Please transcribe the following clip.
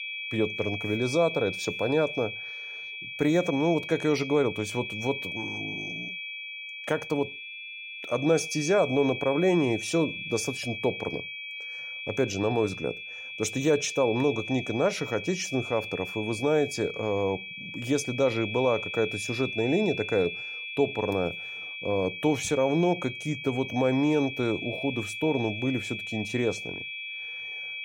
пьет транквилизатор, это все понятно. При этом, ну, вот как я уже говорил, то есть вот, вот как-то вот одна стезя, одно направление, и все достаточно топорно. Опять же, на мой взгляд. Потому что я читал много книг наших, отечественных авторов. И вы знаете, если даже была какая-то сюжетная линия такая топорная, то все равно какие-то вот моменты ухода в сторону были все-таки интересными.